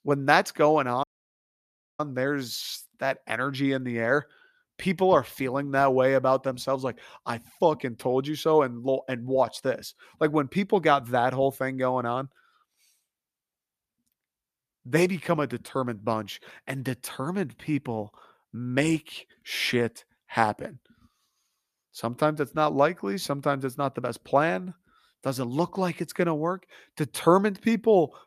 when that's going on there's that energy in the air People are feeling that way about themselves. Like I fucking told you so, and and watch this. Like when people got that whole thing going on, they become a determined bunch, and determined people make shit happen. Sometimes it's not likely. Sometimes it's not the best plan. Doesn't look like it's gonna work. Determined people